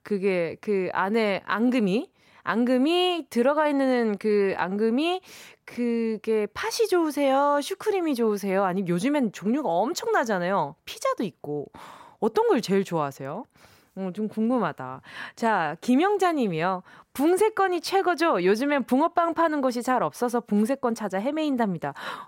그게 그 안에 앙금이, 앙금이 들어가 있는 그 앙금이, 그게 팥이 좋으세요? 슈크림이 좋으세요? 아니면 요즘엔 종류가 엄청나잖아요. 피자도 있고. 어떤 걸 제일 좋아하세요? 어, 음, 좀 궁금하다. 자, 김영자 님이요. 붕세권이 최고죠. 요즘엔 붕어빵 파는 곳이 잘 없어서 붕세권 찾아 헤매인답니다.